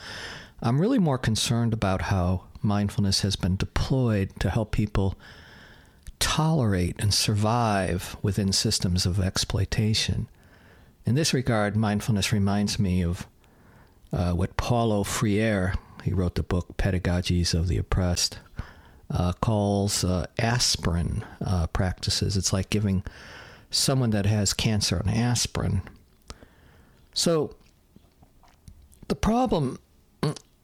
I'm really more concerned about how mindfulness has been deployed to help people tolerate and survive within systems of exploitation. In this regard, mindfulness reminds me of uh, what Paulo Freire, he wrote the book Pedagogies of the Oppressed, uh, calls uh, aspirin uh, practices. It's like giving someone that has cancer an aspirin. So the problem